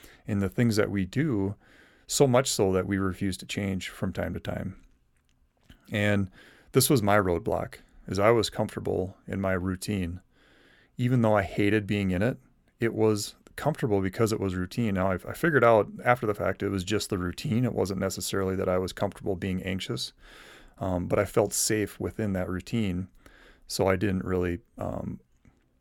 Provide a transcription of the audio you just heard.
in the things that we do so much so that we refuse to change from time to time. And this was my roadblock as I was comfortable in my routine. Even though I hated being in it, it was. Comfortable because it was routine. Now, I figured out after the fact it was just the routine. It wasn't necessarily that I was comfortable being anxious, um, but I felt safe within that routine. So I didn't really um,